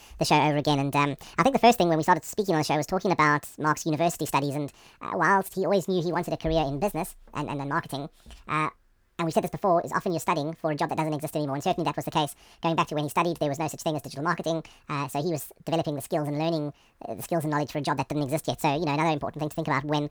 the show over again, and um, I think the first thing when we started speaking on the show was talking about Mark's university studies, and uh, whilst he always knew he wanted a career in business and, and, and marketing, uh, and we've said this before, is often you're studying for a job that doesn't exist anymore, and certainly that was the case going back to when he studied. There was no such thing as digital marketing, uh, so he was developing the skills and learning The skills and knowledge for a job that didn't exist yet. So, you know, another important thing to think about when